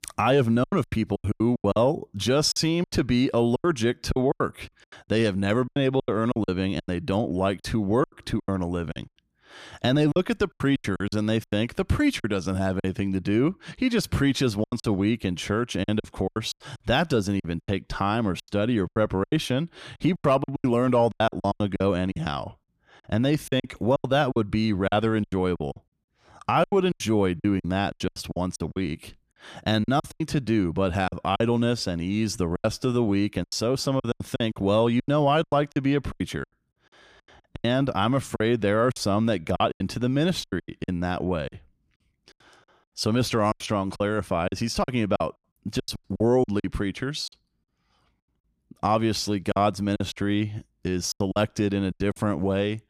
I have known of people who, well, just seem to be allergic to work. They have never been able to earn a living and they don't like to work to earn a living. And they look at the preachers and they think, The preacher doesn't have anything to do. He just preaches once a week in church, and of course that doesn't even take time or study or preparation. He probably learned all that long ago anyhow. And they think, Well, that would be rather enjoyable. I would enjoy doing that just once a week. And nothing to do but have idleness and ease the rest of the week, and so some of them think, Well, you know I'd like to be a preacher. And I'm afraid there are some that got into the ministry in that way. So, Mr. Armstrong clarifies he's talking about just worldly preachers. Obviously, God's ministry is selected in a different way,